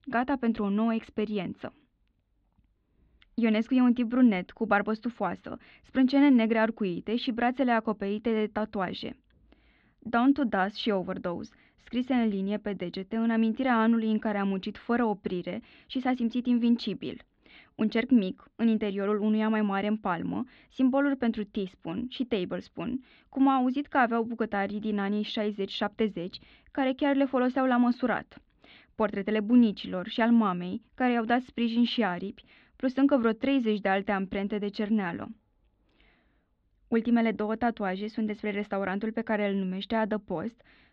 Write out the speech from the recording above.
gata pentru o nouă experiență. Ionescu e un tip brunet, cu barbă stufoasă, sprâncene negre arcuite și brațele acoperite de tatuaje. Down to dust și overdose, scrise în linie pe degete în amintirea anului în care a muncit fără oprire și s-a simțit invincibil un cerc mic în interiorul unuia mai mare în palmă, simboluri pentru teaspoon și tablespoon, cum au auzit că aveau bucătarii din anii 60-70, care chiar le foloseau la măsurat. Portretele bunicilor și al mamei, care i-au dat sprijin și aripi, plus încă vreo 30 de alte amprente de cerneală. Ultimele două tatuaje sunt despre restaurantul pe care îl numește Adăpost,